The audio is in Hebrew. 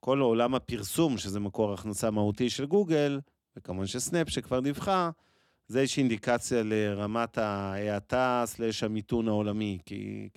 כל עולם הפרסום, שזה מקור הכנסה מהותי של גוגל, וכמובן שסנאפצ'ט כבר דיווחה. זה איזושהי אינדיקציה לרמת ההאטה סלאש המיתון העולמי, כי,